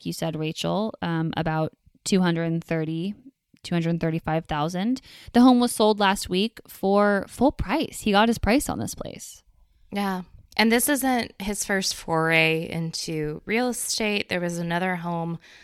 you said, Rachel, um, about 230, $235,000, the home was sold last week for full price. He got his price on this place. Yeah. And this isn't his first foray into real estate. There was another home